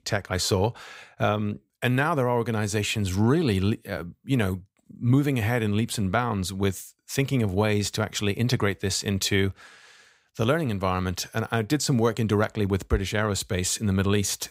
tech i saw um, and now there are organisations really, uh, you know, moving ahead in leaps and bounds with thinking of ways to actually integrate this into the learning environment. And I did some work indirectly with British Aerospace in the Middle East,